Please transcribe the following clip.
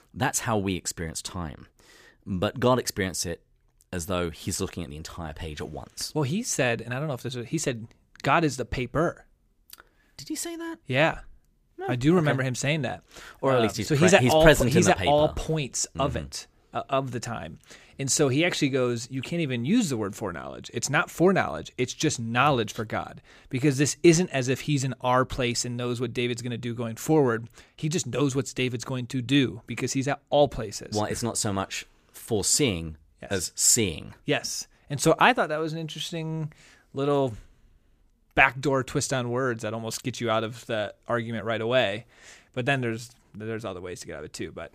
that's how we experience time. But God experienced it as though He's looking at the entire page at once. Well, He said, and I don't know if this is, He said, God is the paper. Did He say that? Yeah. No, I do okay. remember Him saying that. Or um, at least He's, so he's, pre- at he's present, po- in He's the at paper. all points of mm-hmm. it, uh, of the time. And so he actually goes you can't even use the word foreknowledge. It's not foreknowledge. It's just knowledge for God. Because this isn't as if he's in our place and knows what David's going to do going forward. He just knows what's David's going to do because he's at all places. Well, it's not so much foreseeing yes. as seeing. Yes. And so I thought that was an interesting little backdoor twist on words that almost gets you out of the argument right away. But then there's there's other ways to get out of it too, but